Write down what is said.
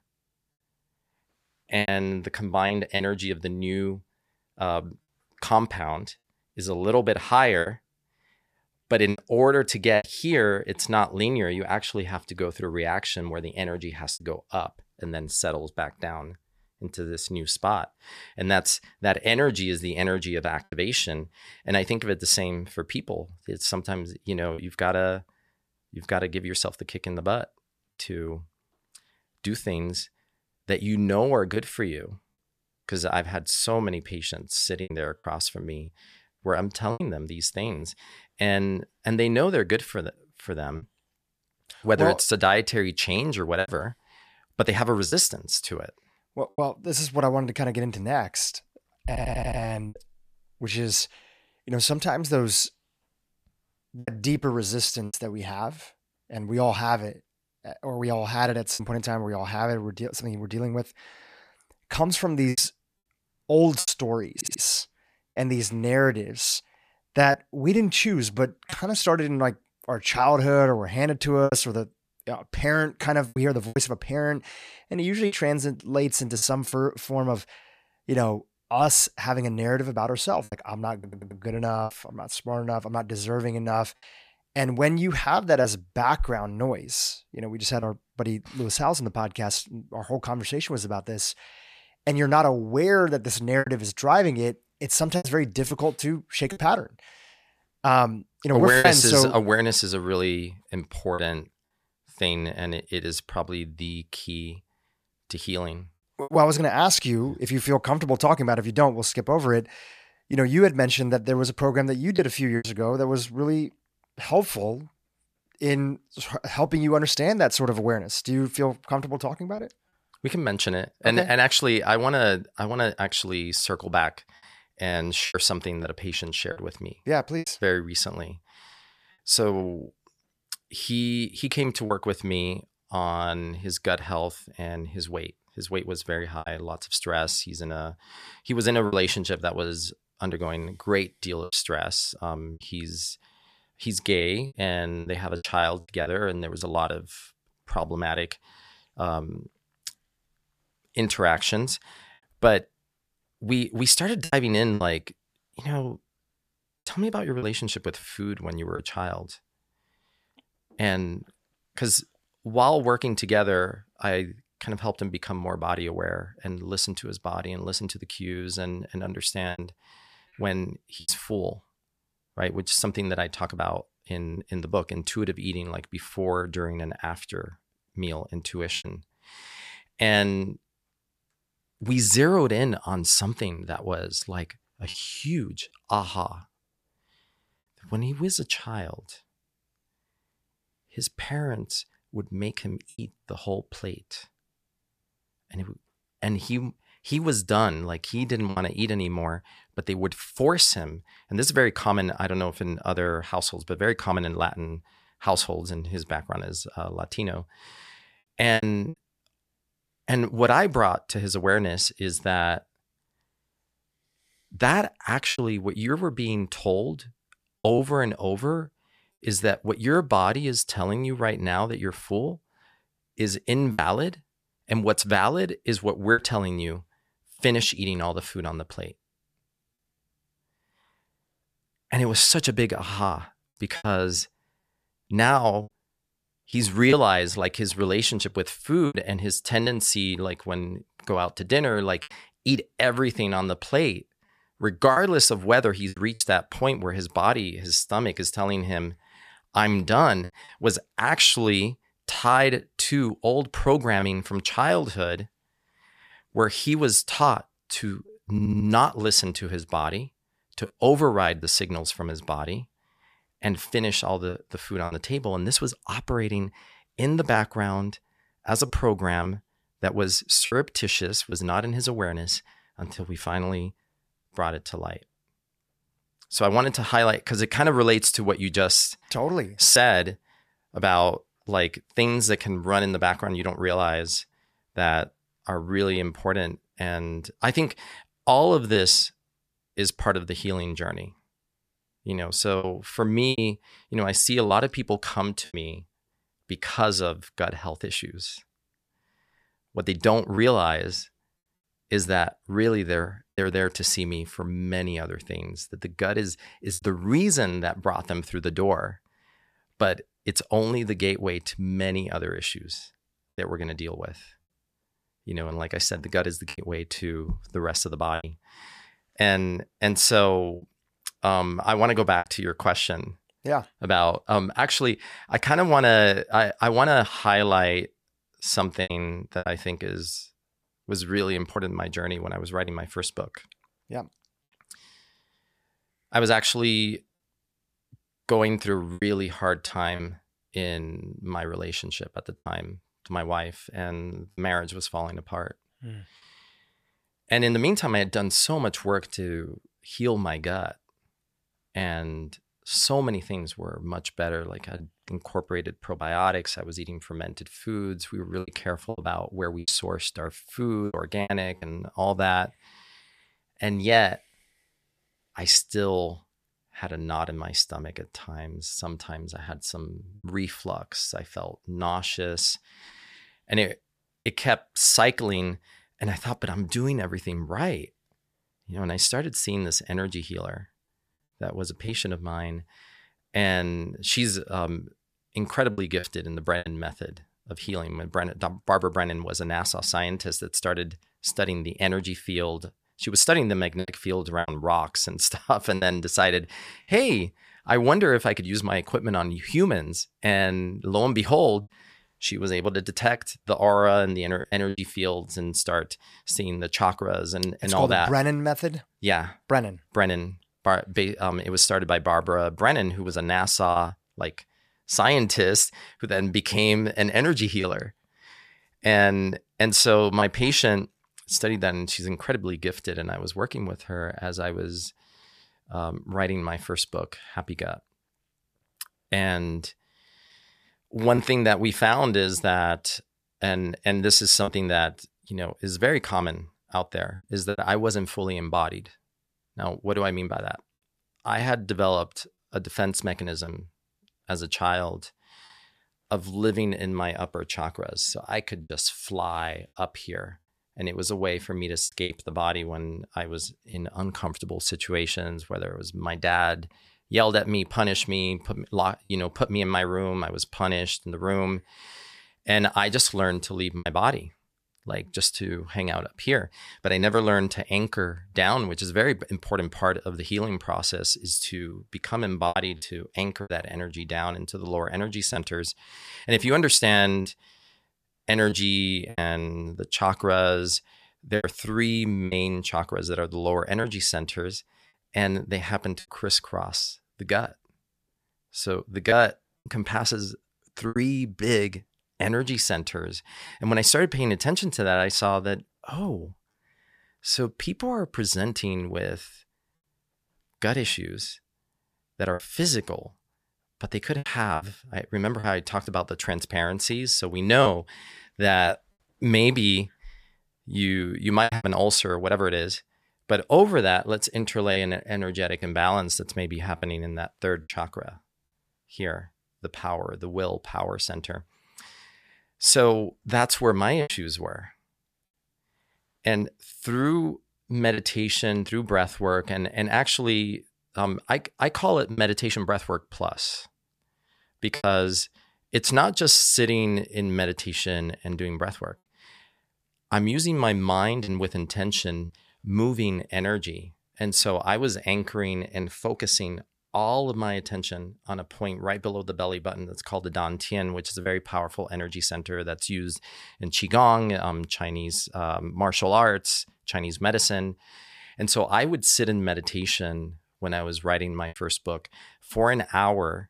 and the combined energy of the new uh, compound is a little bit higher but in order to get here it's not linear you actually have to go through a reaction where the energy has to go up and then settles back down into this new spot and that's that energy is the energy of activation and i think of it the same for people it's sometimes you know you've got to you've got to give yourself the kick in the butt to do things that you know are good for you cuz i've had so many patients sitting there across from me where i'm telling them these things and, and they know they're good for the, for them, whether well, it's a dietary change or whatever, but they have a resistance to it. Well, well, this is what I wanted to kind of get into next and which is you know sometimes those that deeper resistance that we have and we all have it or we all had it at some point in time or we all have it we're dealing something we're dealing with comes from these old stories and these narratives, that we didn't choose, but kind of started in like our childhood, or were handed to us, or the you know, parent kind of we hear the voice of a parent, and it usually translates into some form of, you know, us having a narrative about ourselves, like I'm not good enough, I'm not smart enough, I'm not deserving enough, and when you have that as background noise, you know, we just had our buddy Lewis House in the podcast, our whole conversation was about this, and you're not aware that this narrative is driving it. It's sometimes very difficult to shake a pattern. Um, you know, awareness, friends, is, so... awareness is a really important thing and it, it is probably the key to healing. Well, I was going to ask you if you feel comfortable talking about it. If you don't, we'll skip over it. You know, you had mentioned that there was a program that you did a few years ago that was really helpful in helping you understand that sort of awareness. Do you feel comfortable talking about it? We can mention it. Okay. And, and actually I want to, I want to actually circle back and share something that a patient shared with me yeah please very recently so he he came to work with me on his gut health and his weight his weight was very high lots of stress he's in a he was in a relationship that was undergoing a great deal of stress um, he's he's gay and they have a child together and there was a lot of problematic um, interactions but we, we started diving in like you know tell me about your relationship with food when you were a child and cuz while working together i kind of helped him become more body aware and listen to his body and listen to the cues and and understand when he's full right which is something that i talk about in in the book intuitive eating like before during and after meal intuition and we zeroed in on something that was like a huge aha. When he was a child, his parents would make him eat the whole plate. And, it, and he he was done. Like he didn't want to eat anymore, but they would force him. And this is very common, I don't know if in other households, but very common in Latin households. And his background is uh, Latino. And and what I brought to his awareness is that that actually, what you were being told over and over is that what your body is telling you right now that you're full is invalid. And what's valid is what we're telling you finish eating all the food on the plate. And it was such a big aha because now. He's realized like his relationship with food and his tendency, like when go out to dinner, like eat everything on the plate, regardless of whether he's reached that point where his body, his stomach is telling him, I'm done, was actually tied to old programming from childhood, where he was taught to not listen to his body, to override the signals from his body and finish all the, the food on the table and this was operating in the background as a program that was surreptitious was not in his awareness until we finally brought it to light so i wanted to highlight because it kind of relates to what you just totally said about like things that can run in the background you don't realize that are really important and i think all of this is part of the healing journey you know so for me you know i see a lot of people come to me because of gut health issues what they don't realize is that really they're they're there to see me for many other things that the gut is is the reason that brought them through the door but it's only the gateway to many other issues that we're going to deal with you know and like i said the gut is the gateway to the rest of the body and and so um, I want to go back to your question, yeah, about um, actually, I kind of I, I want to highlight something that I think is was really important in my journey when I was writing my first book. Yeah. I was actually going through a really hard time in my relationship at the time to my wife, and the marriage was falling apart. Mm. And in the meantime, I had done so much work to heal my gut and so many things were much better like i incorporated probiotics i was eating fermented foods we were really careful about where we sourced our food organic and all that and yet i still had a knot in my stomach at times sometimes i had some reflux i felt nauseous and it, it kept cycling and i thought but i'm doing everything right you know and i started seeing this energy healer that was a patient of mine and she's um, incredibly gifted in the brennan method of healing brennan, barbara brennan was a nasa scientist that started studying the energy field she was studying the magnetic fields around rocks and stuff and then decided hey i wonder if i could use my equipment on humans and lo and behold she was able to detect the aura and the energy fields and start seeing the chakras and, and all that the brennan method yeah brennan brennan um, it was started by Barbara Brennan, who was a NASA like scientist, who then became an energy healer, and and so my patient studied that, and she's incredibly gifted. And I was working with her as I was um, writing my first book, Happy Gut, and one thing that we found is that, and and this is something that you know is very common out there, is that I wasn't fully embodied. Now what do I mean by that? I had developed a defense mechanism as a child of living in my upper chakras, so I could just fly up here. and it was a way for me to escape the body when I was in uncomfortable situations, whether it was my dad yelled at me, punished me, put me lock, you know put me in my room, I was punished in the room. and I just learned to leave my body like just to hang out up here but I never learned to anchor down which is a very important part of the healing process is to become embodied to anchor that energy down into the lower energy centers and if you understand energy and the chakras there are three main chakras that are the lower energy centers and they happen to crisscross the gut so the gut encompasses three big energy centers and when i started paying attention to that i saw that oh so people are presenting with gut issues that are physical but they could have i remember how i talked about the transparencies so we know that maybe you you might have an ulcer or whatever it is but over that let's interlay an energetic imbalance that's maybe happening in that third chakra here the power the will power center so that's where my issues were, and through meditation, through breathwork, and and actually, um, I I call it meditation breathwork plus, because it's not just sitting in meditation and doing breathwork. I'm using my mind and with intention moving energy, and so I was anchoring and focusing. All of my attention on a point right below the belly button that's called the Dan Tian, which is a very powerful energy center that's used in Qigong, um, Chinese um, martial arts, Chinese medicine. And so I would sit in meditation when I was writing my first book for an hour,